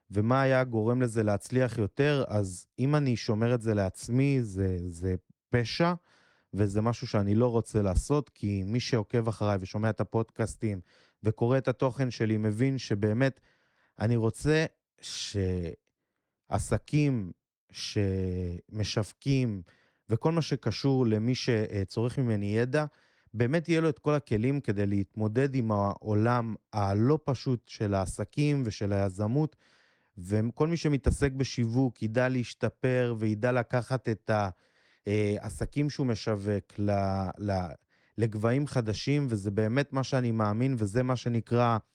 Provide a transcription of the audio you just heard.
ומה היה גורם לזה להצליח יותר, אז אם אני שומר את זה לעצמי זה, זה פשע. וזה משהו שאני לא רוצה לעשות, כי מי שעוקב אחריי ושומע את הפודקאסטים וקורא את התוכן שלי, מבין שבאמת אני רוצה שעסקים שמשווקים וכל מה שקשור למי שצורך ממני ידע, באמת יהיה לו את כל הכלים כדי להתמודד עם העולם הלא פשוט של העסקים ושל היזמות, וכל מי שמתעסק בשיווק ידע להשתפר וידע לקחת את ה... Uh, עסקים שהוא משווק ל- ל- לגבהים חדשים, וזה באמת מה שאני מאמין, וזה מה שנקרא